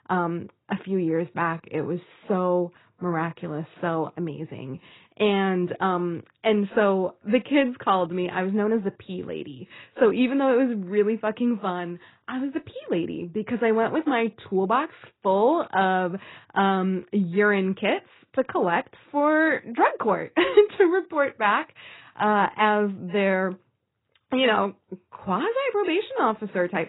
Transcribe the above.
um, a few years back, it was so miraculous so amazing and um and so the kids called me I was known as the pee lady so even though it was really fucking fun I was the pee lady because I went with my toolbox full of um urine kits to collect for drug court to report back uh as their you know, quasi probation officer